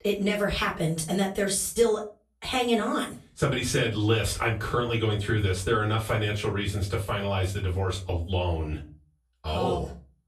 it never happened and that they're still hanging on somebody said list i'm currently going through this there are enough financial reasons to finalize the divorce alone oh